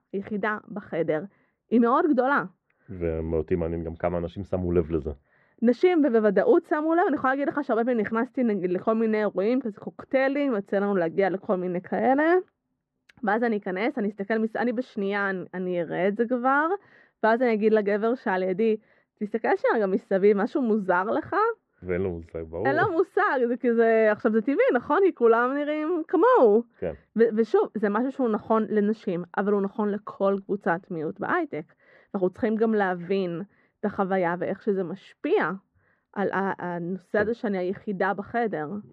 היחידה בחדר היא מאוד גדולה. ומאותי מעניין גם כמה אנשים שמו לב לזה. נשים ובוודאות שמו לב אני יכולה להגיד לך שהרבה פעמים נכנסתי לכל מיני אירועים כזה קוקטיילים יוצא לנו להגיע לכל מיני כאלה. ואז אני אכנס, אני אסתכל, אני בשנייה, אני, אני אראה את זה כבר, ואז אני אגיד לגבר שעל ידי, תסתכל שם, גם מסביב, משהו מוזר לך? ואין לו מושג, ברור. אין לו מושג, זה כזה, עכשיו זה טבעי, נכון? כי כולם נראים כמוהו. כן. ו- ושוב, זה משהו שהוא נכון לנשים, אבל הוא נכון לכל קבוצת מיעוט בהייטק. אנחנו צריכים גם להבין את החוויה ואיך שזה משפיע. על הנושא הזה שאני היחידה בחדר.